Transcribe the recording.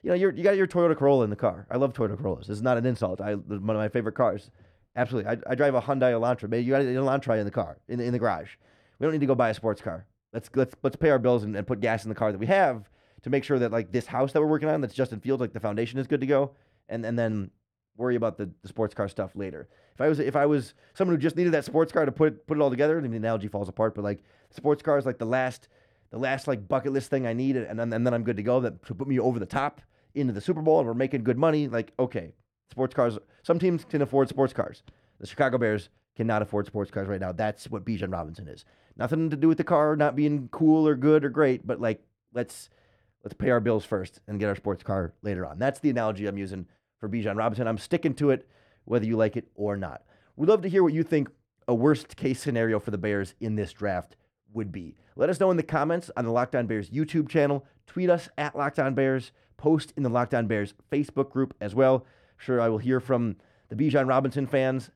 you know, you're, you got your Toyota Corolla in the car. I love Toyota Corollas. This is not an insult. I one of my favorite cars. Absolutely. I, I drive a Hyundai Elantra. but you got an Elantra in the car in the, in the garage. We don't need to go buy a sports car. Let's, let's let's pay our bills and, and put gas in the car that we have to make sure that like this house that we're working on that's just in Fields like the foundation is good to go and and then worry about the, the sports car stuff later. If I was if I was someone who just needed that sports car to put it, put it all together, I mean, the analogy falls apart. But like sports car is like the last the last like bucket list thing I needed, and then and then I'm good to go. That put me over the top into the Super Bowl and we're making good money. Like okay, sports cars. Some teams can afford sports cars. The Chicago Bears. Cannot afford sports cars right now. That's what Bijan Robinson is. Nothing to do with the car not being cool or good or great. But like, let's let's pay our bills first and get our sports car later on. That's the analogy I'm using for Bijan Robinson. I'm sticking to it, whether you like it or not. We'd love to hear what you think a worst case scenario for the Bears in this draft would be. Let us know in the comments on the Lockdown Bears YouTube channel. Tweet us at Lockdown Bears. Post in the Lockdown Bears Facebook group as well. Sure, I will hear from the Bijan Robinson fans